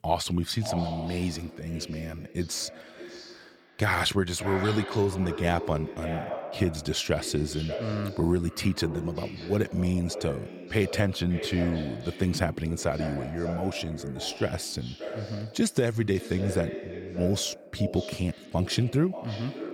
awesome. We've seen some amazing things, man. It's gosh, we're just we're really closing the gap on on kids' distresses, and mm-hmm. we're really teaching them about what it means to pay attention to the things happening inside of you, or your emotions, and the stress, and mm-hmm. just the everyday things that most people can't function through. Mm-hmm.